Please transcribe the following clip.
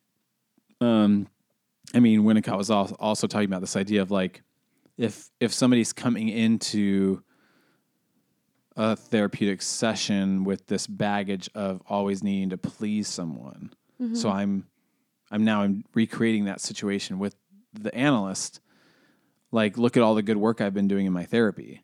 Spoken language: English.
um I mean, Winnicott was also talking about this idea of like if if somebody's coming into a therapeutic session with this baggage of always needing to please someone. Mm-hmm. So I'm, I'm now I'm recreating that situation with the analyst. Like, look at all the good work I've been doing in my therapy.